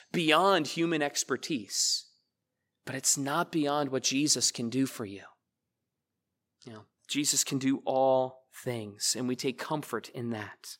beyond human expertise, but it's not beyond what Jesus can do for you. you know, Jesus can do all things and we take comfort in that.